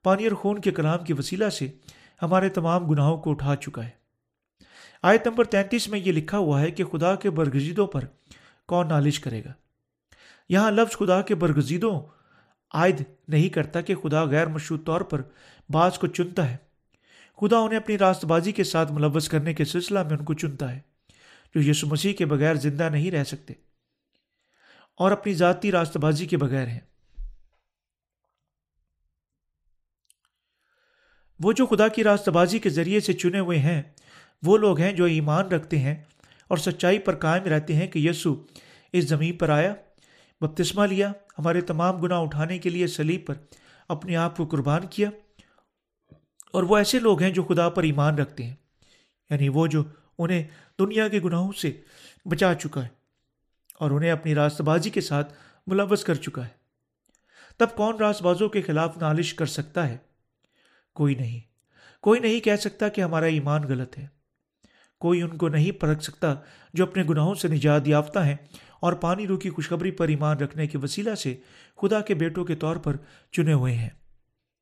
پانی اور خون کے کلام کے وسیلہ سے ہمارے تمام گناہوں کو اٹھا چکا ہے آیت نمبر تینتیس میں یہ لکھا ہوا ہے کہ خدا کے برگزیدوں پر کون نالش کرے گا یہاں لفظ خدا کے برگزیدوں عائد نہیں کرتا کہ خدا غیر مشہور طور پر بعض کو چنتا ہے خدا انہیں اپنی راستبازی بازی کے ساتھ ملوث کرنے کے سلسلہ میں ان کو چنتا ہے جو یسو مسیح کے بغیر زندہ نہیں رہ سکتے اور اپنی ذاتی راستبازی بازی کے بغیر ہیں وہ جو خدا کی راستبازی بازی کے ذریعے سے چنے ہوئے ہیں وہ لوگ ہیں جو ایمان رکھتے ہیں اور سچائی پر قائم رہتے ہیں کہ یسو اس زمین پر آیا بپتسمہ لیا ہمارے تمام گناہ اٹھانے کے لیے سلیب پر اپنے آپ کو قربان کیا اور وہ ایسے لوگ ہیں جو خدا پر ایمان رکھتے ہیں یعنی وہ جو انہیں دنیا کے گناہوں سے بچا چکا ہے اور انہیں اپنی راست بازی کے ساتھ ملوث کر چکا ہے تب کون راستبازوں کے خلاف نالش کر سکتا ہے کوئی نہیں کوئی نہیں کہہ سکتا کہ ہمارا ایمان غلط ہے کوئی ان کو نہیں پرکھ سکتا جو اپنے گناہوں سے نجات یافتہ ہیں اور پانی رو کی خوشخبری پر ایمان رکھنے کے وسیلہ سے خدا کے بیٹوں کے طور پر چنے ہوئے ہیں